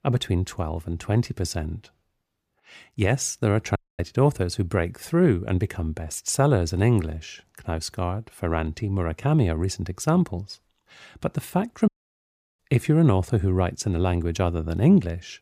are between 12 and 20%. Yes, there are translated authors who break through and become bestsellers in English. Knausgaard, Ferranti, Murakami are recent examples. But the fact remains, if you're an author who writes in a language other than English,